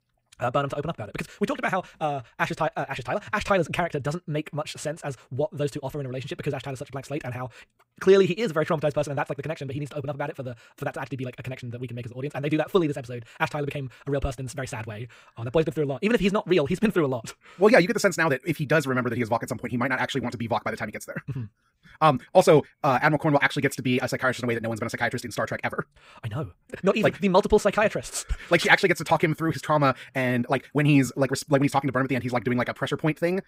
uh, Burnham to open up about it because we talked about how uh, Ash's ty- uh, Ash Tyler Ash Tyler's character doesn't make much sense as what those two offer in a relationship because Ash Tyler's such a blank slate and how. Clearly he is a very traumatized person and that's like the connection, but he needs to open up about it for the for that to actually be like a connection that we can make as the audience. And they do that fully this episode. Ash Tyler became a real person in this very sad way. Oh, that boy's been through a lot. Even if he's not real, he's been through a lot. Well, yeah, you get the sense now that if he does remember that he is Vok at some point, he might not actually want to be Vok by the time he gets there. Mm-hmm. Um also uh Admiral Cornwall actually gets to be a psychiatrist in a way that no one's been a psychiatrist in Star Trek ever. I know, not even like, the multiple psychiatrists. like she actually gets to talk him through his trauma, and like when he's like res- like when he's talking to Burnham at the end, he's like doing like a pressure point thing